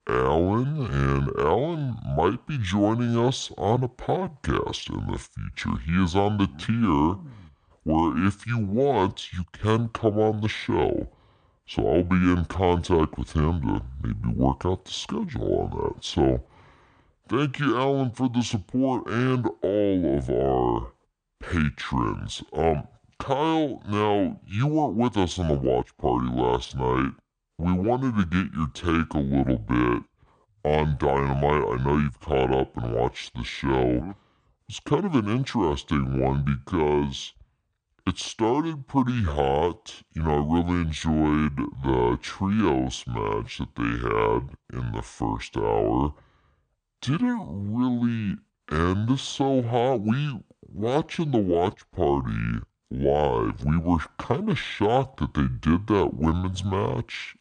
Alan. And Alan might be joining us on a podcast in the future. He is on the mm-hmm. tier where, if you want, you can come on the show. So I'll be in contact with him to maybe work out the schedule on that. So thank you, Alan, for the support and all of our patrons. Um Kyle, now you weren't with us on the watch party last night. We wanted to get your take a little bit on Dynamite. I know you've caught up and watched the show. Mm-hmm. It was kind of an interesting one because it started pretty hot. You know, I really enjoyed the Trios match that they had in the first hour. Didn't really end so hot. We watching the watch party live, we were kind of shocked that they did that women's match